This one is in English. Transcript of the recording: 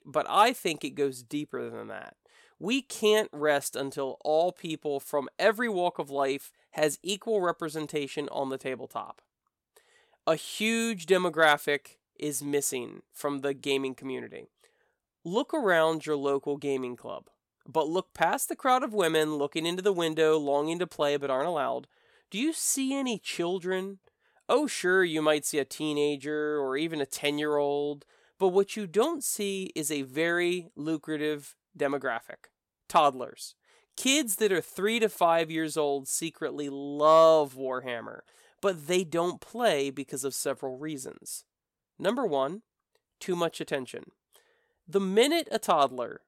but I think it goes deeper than that. We can't rest until all people from every walk of life has equal representation on the tabletop. A huge demographic is missing from the gaming community. Look around your local gaming club. But look past the crowd of women looking into the window longing to play but aren't allowed. Do you see any children? Oh sure, you might see a teenager or even a 10-year-old, but what you don't see is a very lucrative demographic: toddlers. Kids that are 3 to 5 years old secretly love Warhammer, but they don't play because of several reasons. Number 1: too much attention. The minute a toddler